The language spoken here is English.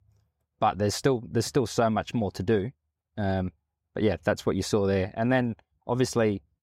but there's still there's still so much more to do. Um, but yeah, that's what you saw there. And then obviously,